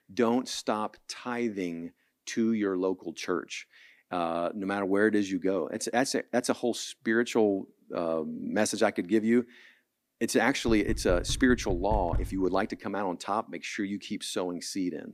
don't stop tithing to your local church uh no matter where it is you go it's that's a that's a whole spiritual uh message i could give you it's actually it's a spiritual law if you would like to come out on top make sure you keep sowing seed in